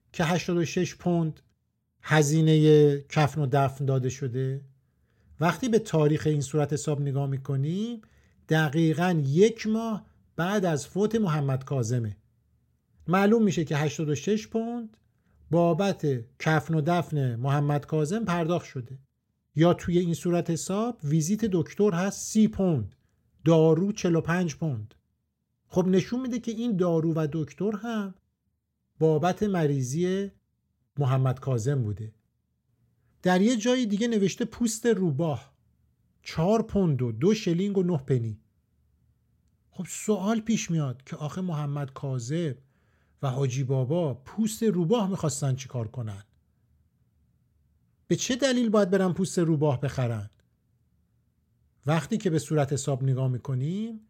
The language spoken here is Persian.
که 86 پوند هزینه کفن و دفن داده شده وقتی به تاریخ این صورت حساب نگاه میکنیم دقیقا یک ماه بعد از فوت محمد کازمه معلوم میشه که 86 پوند بابت کفن و دفن محمد کازم پرداخت شده یا توی این صورت حساب ویزیت دکتر هست سی پوند دارو چل پنج پوند خب نشون میده که این دارو و دکتر هم بابت مریضی محمد کازم بوده در یه جای دیگه نوشته پوست روباه چار پوند و دو شلینگ و نه پنی خب سوال پیش میاد که آخه محمد کازم و حاجی بابا پوست روباه میخواستن چیکار کنند؟ به چه دلیل باید برن پوست روباه بخرن وقتی که به صورت حساب نگاه میکنیم